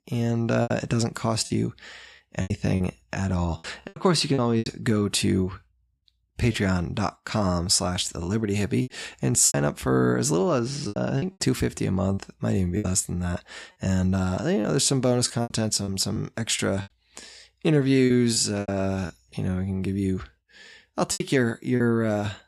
and uh, it doesn't cost you anything at all. And of course, you can always go to patreon.com slash the liberty hippie and sign up for as little as uh, i think 250 a month it might even be less than that and uh you know there's some bonus content some some extra interviews uh you know i can give you i'll take your your uh